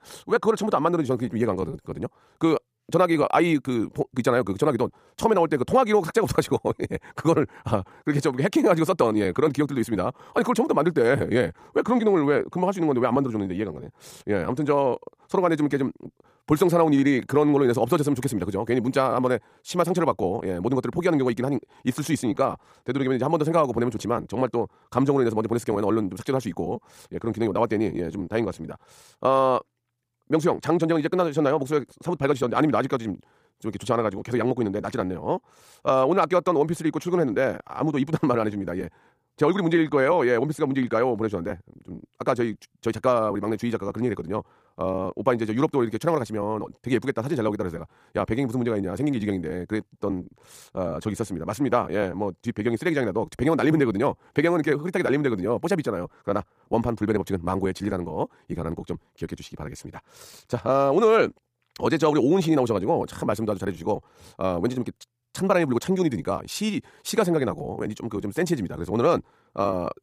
왜 그거를 처음부터 안 만들어지, 저는 그게 좀 이해가 안 가거든요. 그, 전화기, 그, 아이, 그, 그, 있잖아요. 그 전화기도 처음에 나올 때그 통화 기록 삭제가 없어가지고, 그거를, 그렇게 좀 해킹해가지고 썼던 예, 그런 기억들도 있습니다. 아니 그걸 전부 터 만들 때왜 예, 그런 기능을 왜 금방 할수 있는 건데 왜안만들어줬는데 이해가 안 가네. 예, 아무튼 저 서로 간에 좀 이렇게 좀 볼썽사나운 일이 그런 걸로 인해서 없어졌으면 좋겠습니다. 그죠? 괜히 문자 한 번에 심한 상처를 받고 예, 모든 것들을 포기하는 경우가 있긴 하니, 있을 수 있으니까 되도록이면 이제 한번더 생각하고 보내면 좋지만 정말 또 감정으로 인해서 먼저 보냈을 경우에는 얼른 좀삭제도할수 있고 예 그런 기능이 나왔더니 예좀 다행 인 같습니다. 어 명수 형장 전쟁은 이제 끝나셨나요? 목소리 가 사뭇 밝아지셨는데 아닙니다. 아직까지 좀좀 이렇게 좋지 않아 가지고 계속 약 먹고 있는데 낫질 않네요. 아 어, 오늘 아껴왔던 원피스를 입고 출근을 했는데 아무도 이쁘다는 말을 안 해줍니다. 예제 얼굴이 문제일 거예요? 예 원피스가 문제일까요? 보내주셨는데 좀 아까 저희 저희 작가 우리 막내 주희 작가가 그런 얘기를 했거든요. 어, 오빠 이제 저 유럽도 이렇게 촬영하러 가시면 되게 예쁘겠다 사진 잘 나오겠다 그래서 내가 야 배경이 무슨 문제가 있냐 생긴 게지경인데 그랬던 아~ 어, 적이 있었습니다. 맞습니다. 예 뭐~ 뒷 배경이 쓰레기장이라도 뒤 배경은 날리면 되거든요. 배경은 이렇게 흐릿하게 날리면 되거든요. 뽀샵 있잖아요. 그러나 원판 불변의 법칙은 망고의 진리라는 거이관는꼭좀 기억해 주시기 바라겠습니다. 자, 아, 오늘 어제 저 우리 오은 신이 나오셔 가지고 참 말씀도 아주 잘해 주시고 아, 왠지 좀 이렇게 찬바람이 불고 리찬 기운이 드니까 시 시가 생각이 나고 왠지 좀그좀 그좀 센치해집니다. 그래서 오늘은 아,